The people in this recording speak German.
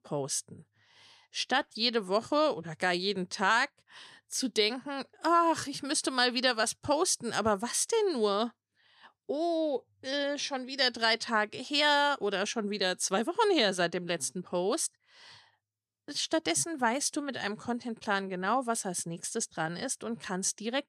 posten. Statt jede Woche oder gar jeden Tag zu denken, ach, ich müsste mal wieder was posten, aber was denn nur? Oh, äh, schon wieder drei Tage her oder schon wieder zwei Wochen her seit dem letzten Post. Stattdessen weißt du mit einem Contentplan genau, was als nächstes dran ist und kannst